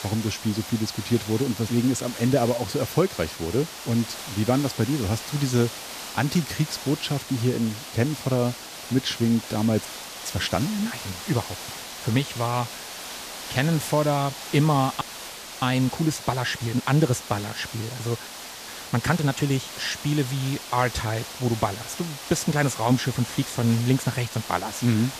warum das Spiel so viel diskutiert wurde und weswegen es am Ende aber auch so erfolgreich wurde. Und wie war denn das bei dir so? Hast du diese Antikriegsbotschaft, die hier in Kenfodder mitschwingt, damals verstanden? Nein, überhaupt nicht. Für mich war kennen vor immer ein cooles Ballerspiel ein anderes Ballerspiel also man kannte natürlich Spiele wie R-Type wo du ballerst du bist ein kleines Raumschiff und fliegst von links nach rechts und ballerst mhm.